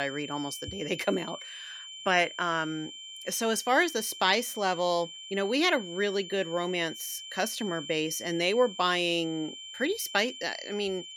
I read almost the day they come out. But um, so as far as the spice level, you know, we had a really good romance customer base and they were buying pretty spice. I mean,